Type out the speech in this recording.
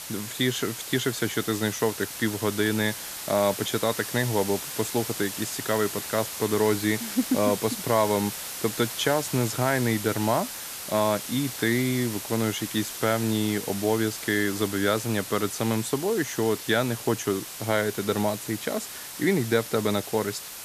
втішився, що ти знайшов тих півгодини почитати книгу або послухати якийсь цікавий подкаст по дорозі по справам. Тобто, час не згайний дарма. Uh, і ти виконуєш якісь певні обов'язки, зобов'язання перед самим собою, що от я не хочу гаяти дарма цей час, і він йде в тебе на користь.